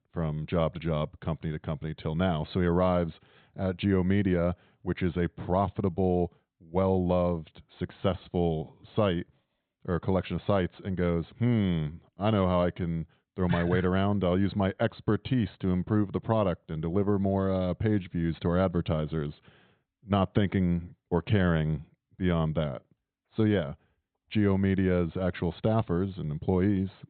from job to job, company to company, till now. So he arrives at Geomedia, which is a profitable, well loved, successful site or a collection of sites, and goes, hmm, I know how I can throw my weight around, I'll use my expertise to improve the product and deliver more uh, page views to our advertisers, not thinking or caring beyond that. So yeah, GeoMedia's actual staffers and employees